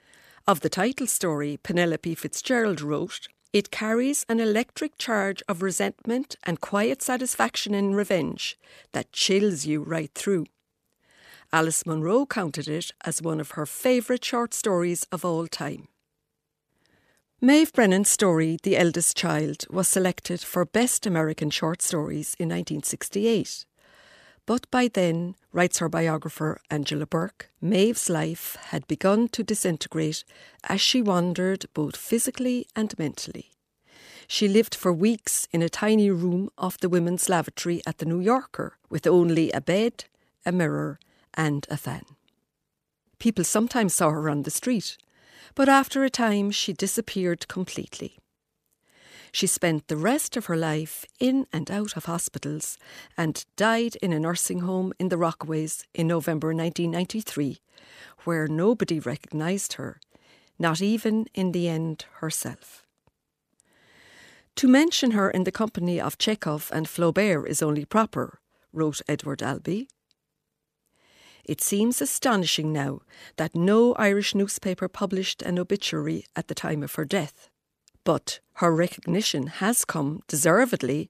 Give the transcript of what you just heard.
Of the title story, Penelope Fitzgerald wrote. It carries an electric charge of resentment and quiet satisfaction in revenge that chills you right through. Alice Munro counted it as one of her favourite short stories of all time. Maeve Brennan's story, The Eldest Child, was selected for Best American Short Stories in 1968. But by then, writes her biographer Angela Burke, Maeve's life had begun to disintegrate as she wandered both physically and mentally. She lived for weeks in a tiny room off the women's lavatory at The New Yorker with only a bed, a mirror, and a fan. People sometimes saw her on the street, but after a time she disappeared completely. She spent the rest of her life in and out of hospitals and died in a nursing home in the Rockaways in November 1993, where nobody recognised her, not even in the end herself. To mention her in the company of Chekhov and Flaubert is only proper, wrote Edward Albee. It seems astonishing now that no Irish newspaper published an obituary at the time of her death. But her recognition has come deservedly,